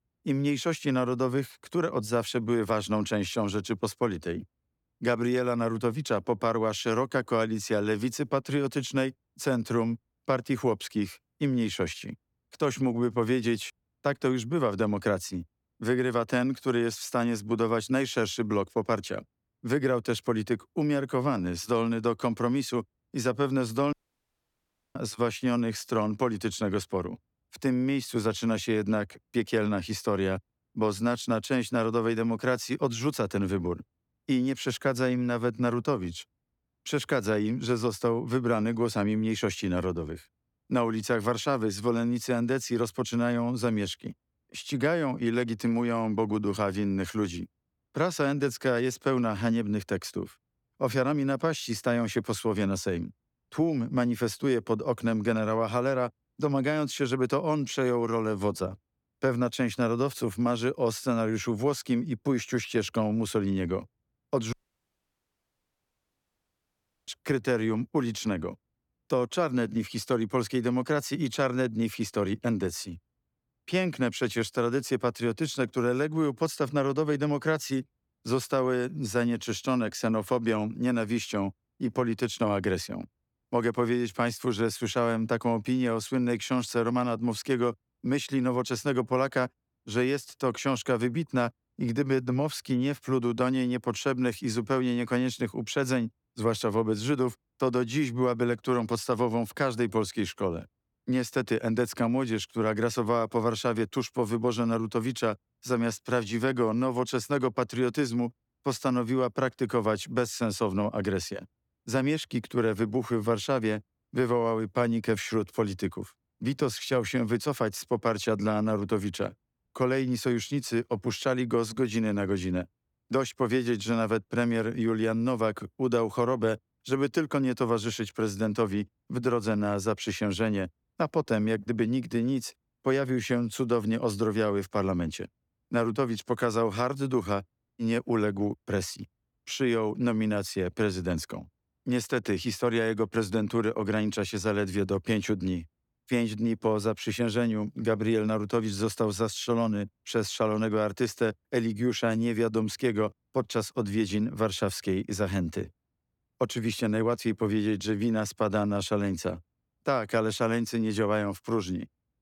i mniejszości narodowych, które od zawsze były ważną częścią Rzeczypospolitej. Gabriela Narutowicza poparła szeroka koalicja lewicy patriotycznej, centrum, partii chłopskich i mniejszości. Ktoś mógłby powiedzieć: Tak to już bywa w demokracji. Wygrywa ten, który jest w stanie zbudować najszerszy blok poparcia. Wygrał też polityk umiarkowany, zdolny do kompromisu i zapewne zdolny zwaśnionych stron politycznego sporu. W tym miejscu zaczyna się jednak piekielna historia, bo znaczna część narodowej demokracji odrzuca ten wybór. I nie przeszkadza im nawet Narutowicz. Przeszkadza im, że został wybrany głosami mniejszości narodowych. Na ulicach Warszawy zwolennicy endecji rozpoczynają zamieszki. Ścigają i legitymują bogu ducha winnych ludzi. Prasa endecka jest pełna haniebnych tekstów. Ofiarami napaści stają się posłowie na Sejm. Tłum manifestuje pod oknem generała Halera, domagając się, żeby to on przejął rolę wodza. Pewna część narodowców marzy o scenariuszu włoskim i pójściu ścieżką Mussoliniego. Odrzucają rzecz kryterium ulicznego. To czarne dni w historii polskiej demokracji i czarne dni w historii endecji. Piękne przecież tradycje patriotyczne, które legły u podstaw narodowej demokracji, zostały zanieczyszczone ksenofobią, nienawiścią i polityczną agresją. Mogę powiedzieć Państwu, że słyszałem taką opinię o słynnej książce Romana Dmowskiego, myśli nowoczesnego Polaka, że jest to książka wybitna i gdyby Dmowski nie wpludł do niej niepotrzebnych i zupełnie niekoniecznych uprzedzeń, zwłaszcza wobec Żydów, to do dziś byłaby lekturą podstawową w każdej polskiej szkole. Niestety, endecka młodzież, która grasowała po Warszawie tuż po wyborze Narutowicza, zamiast prawdziwego, nowoczesnego patriotyzmu, postanowiła praktykować bezsensowną agresję. Zamieszki, które wybuchły w Warszawie, wywołały panikę wśród polityków. Witos chciał się wycofać z poparcia dla Narutowicza. Kolejni sojusznicy opuszczali go z godziny na godzinę. Dość powiedzieć, że nawet premier Julian Nowak udał chorobę, żeby tylko nie towarzyszyć prezydentowi w drodze na zaprzysiężenie, a potem, jak gdyby nigdy nic, pojawił się cudownie ozdrowiały w parlamencie. Narutowicz pokazał hard ducha i nie uległ presji. Przyjął nominację prezydencką. Niestety, historia jego prezydentury ogranicza się zaledwie do pięciu dni. Pięć dni po zaprzysiężeniu, Gabriel Narutowicz został zastrzelony przez szalonego artystę Eligiusza Niewiadomskiego podczas odwiedzin warszawskiej zachęty. Oczywiście, najłatwiej powiedzieć, że wina spada na szaleńca. Tak, ale szaleńcy nie działają w próżni.